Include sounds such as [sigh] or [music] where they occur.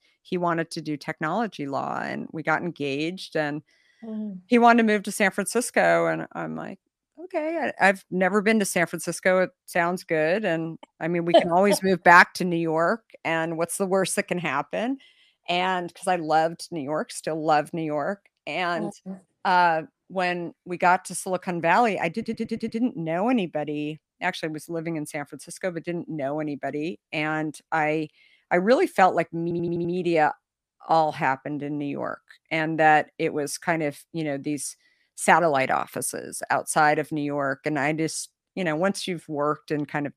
he wanted to do technology law. and we got engaged. and mm-hmm. he wanted to move to San Francisco. And I'm like, okay, I- I've never been to San Francisco. It sounds good. And I mean, we can always [laughs] move back to New York. And what's the worst that can happen? and because i loved new york still love new york and uh, when we got to silicon valley i didn't know anybody actually I was living in san francisco but didn't know anybody and i i really felt like media all happened in new york and that it was kind of you know these satellite offices outside of new york and i just you know once you've worked in kind of